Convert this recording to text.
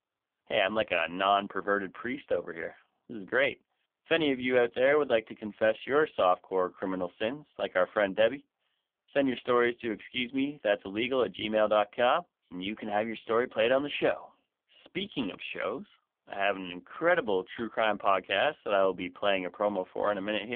Hey, I'm like a non-perverted priest over here. This is great. If any of you out there would like to confess your softcore criminal sins, like our friend Debbie, send your stories to Excuse Me, That's Illegal at gmail.com, and you can have your story played on the show. Speaking of shows, I have an incredible true crime podcast that I will be playing a promo for in a minute